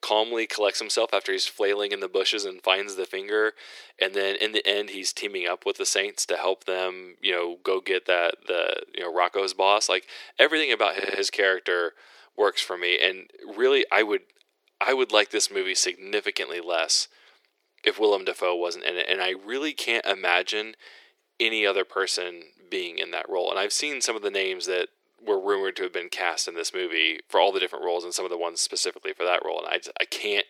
calmly collects himself after he's flailing in the bushes and finds the finger. And then in the end, he's teaming up with the Saints to help them, you know, go get that the you know Rocco's boss. Like everything about his character works for me. And really, I would I would like this movie significantly less if Willem Dafoe wasn't in it. And I really can't imagine. Any other person being in that role, and I've seen some of the names that were rumored to have been cast in this movie for all the different roles, and some of the ones specifically for that role, and I I can't